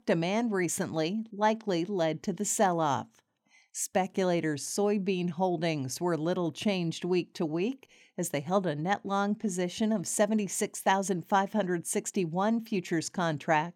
demand recently likely led to the sell off. Speculators' soybean holdings were little changed week to week as they held a net long position of 76,561 futures